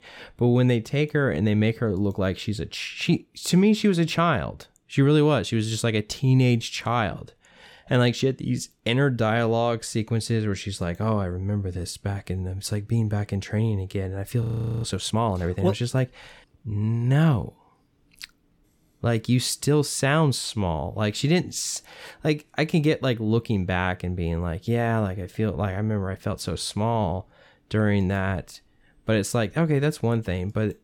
But when they take her and they make her look like she's a, ch- she, to me, she was a child. She really was. She was just like a teenage child. And like she had these inner dialogue sequences where she's like, oh, I remember this back in the- It's like being back in training again. And I feel so small and everything. Well- it was just like, no. Like you still sound small. Like she didn't. Like I can get like looking back and being like, yeah. Like I feel like I remember I felt so small during that. But it's like okay, that's one thing. But